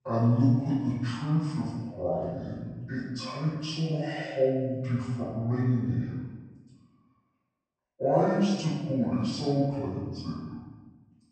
and look at the truth of crying it takes on a whole different meaning i used to call it soul cleansing